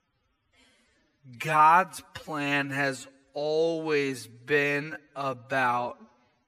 God's plan has always been about